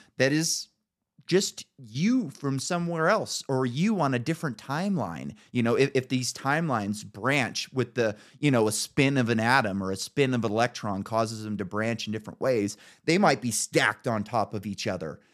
that is just you from somewhere else or you on a different timeline. you know if, if these timelines branch with the you know a spin of an atom or a spin of an electron causes them to branch in different ways, they might be stacked on top of each other